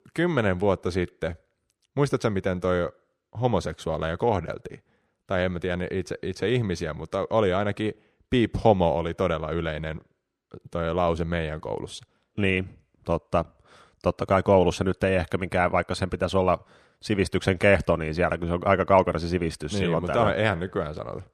kymmenen vuotta sitten, muistatko miten toi homoseksuaaleja kohdeltiin? tai en mä tiedä itse, itse ihmisiä, mutta oli ainakin peep homo oli todella yleinen toi lause meidän koulussa. Niin, totta. Totta kai koulussa nyt ei ehkä mikään, vaikka sen pitäisi olla sivistyksen kehto, niin siellä kun se on aika kaukana se sivistys. Niin, silloin mutta eihän nykyään sanota.